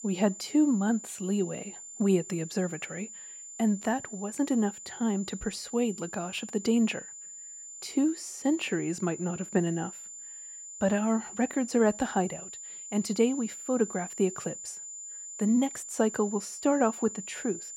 we had two months leeway we at the observatory and that wasn't enough time to persuade lagash of the danger two centuries might not have been enough. but our records are at the hideout and today we photograph the eclipse the next cycle will start off with the truth